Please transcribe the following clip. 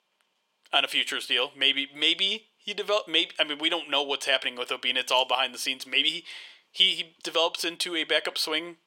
on a futures deal. Maybe, maybe he developed, maybe, I mean, we don't know what's happening with Obina. It's all behind the scenes. Maybe he, he develops into a backup swing